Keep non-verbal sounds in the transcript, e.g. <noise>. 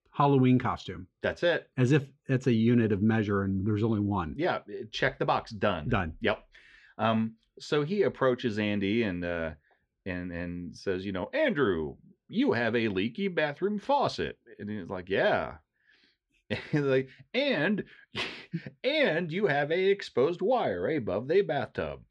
halloween costume that's it as if it's a unit of measure and there's only one yeah check the box done done yep um so he approaches andy and uh and and says you know andrew you have a leaky bathroom faucet and he's like yeah <laughs> and and you have a exposed wire above the bathtub